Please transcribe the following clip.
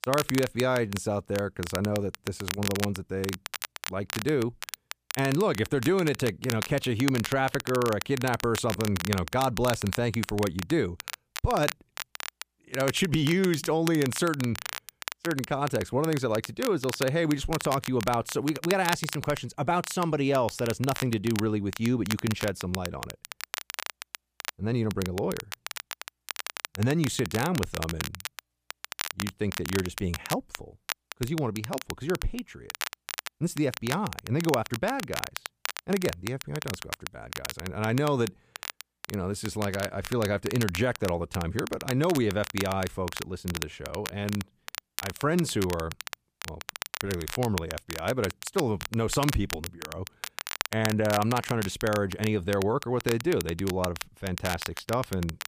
Sorry for you FBI agents out there, because I know that this is one of the ones that they like to do. And look, if they're doing it to, you know, catch a human trafficker or a kidnapper or something, you know, God bless and thank you for what you do. But, you know, it should be used only in certain certain contexts. One of the things I like to do is they'll say, Hey, we just want to talk to you about so we we gotta ask you some questions about somebody else that has nothing to do really with you, but you can shed some light on it. And then you don't bring a lawyer. And then you sit down with them and you think that you're just being helpful because you want to be helpful, because you're a patriot. And this is the fbi and they go after bad guys and again the fbi does go after bad guys and, and i know that you know this is like I, I feel like i have to interject that all the time here but i know we have fbi folks that listen to the show and i have friends who are well particularly formerly fbi but i still know some people in the bureau and uh, i'm not trying to disparage any of their work or what they do they do a lot of fantastic stuff and